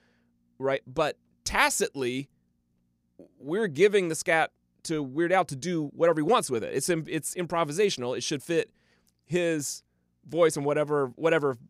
right? But tacitly, we're giving the scat to Weird Out to do whatever he wants with it. It's it's improvisational. It should fit his voice and whatever whatever